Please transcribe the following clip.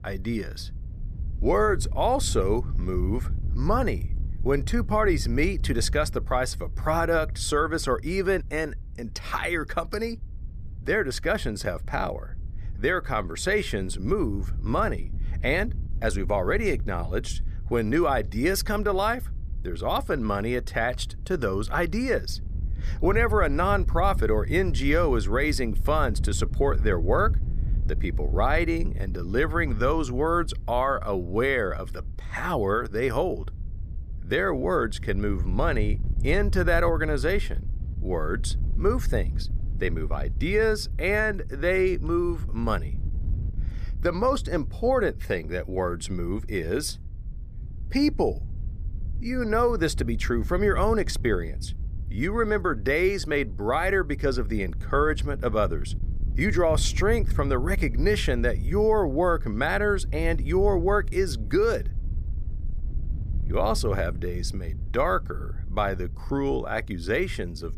ideas. Words also move money. When two parties meet to discuss the price of a product, service, or even an entire company, their discussions have power. Their conversations move money. And, as we've already acknowledged, when new ideas come to life, there's often money attached to those ideas. Whenever a nonprofit or NGO is raising funds to support their work, the people writing and delivering those words are aware of the power they hold. Their words can move money into that organization. Words move things, they move ideas, and they move money. The most important thing that words move is people. You know this to be true from your own experience. You remember days made brighter because of the encouragement of others. You draw strength from the recognition that your work matters and your work is good. You also have days made darker by the cruel accusations of